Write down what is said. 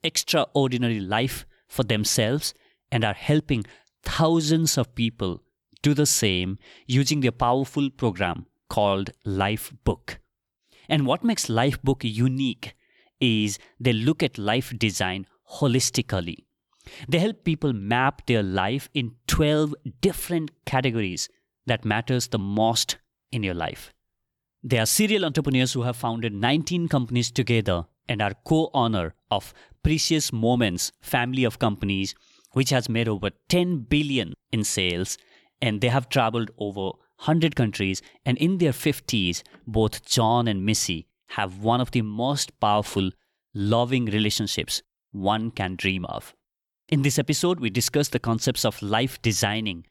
extraordinary life for themselves and are helping thousands of people do the same using their powerful program called Lifebook. And what makes Lifebook unique is they look at life design holistically. They help people map their life in 12 different categories that matters the most in your life. They are serial entrepreneurs who have founded 19 companies together and are co-owner of Precious Moments family of companies which has made over 10 billion in sales and they have traveled over 100 countries and in their 50s both John and Missy have one of the most powerful loving relationships one can dream of. In this episode, we discuss the concepts of life designing,